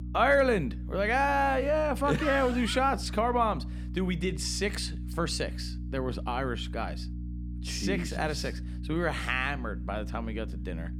ireland we're like ah yeah fuck yeah we'll do shots car bombs dude we did six for six there was irish guys Jeez. six out of six so we were hammered by the time we got to dinner